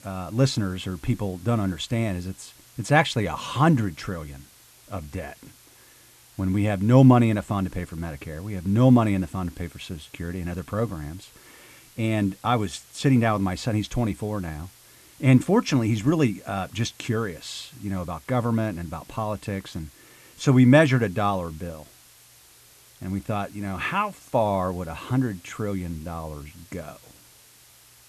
uh, listeners or people don't understand is it's, it's actually a hundred trillion of debt when we have no money in the fund to pay for Medicare. We have no money in the fund to pay for Social Security and other programs. And I was sitting down with my son. He's 24 now. And fortunately, he's really uh, just curious, you know, about government and about politics. And so we measured a dollar bill. And we thought, you know, how far would a hundred trillion dollars go?